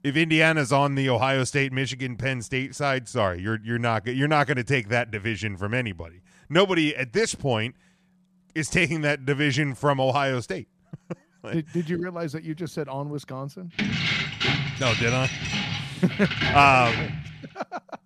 if Indiana's on the Ohio State, Michigan, Penn State side, sorry, you're you're not you're not going to take that division from anybody. Nobody at this point is taking that division from Ohio State. did, did you realize that you just said on Wisconsin? No, did I? um, anyway.